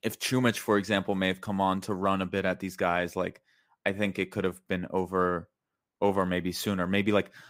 If much for example, may have come on to run a bit at these guys, like I think it could have been over, over maybe sooner. Maybe like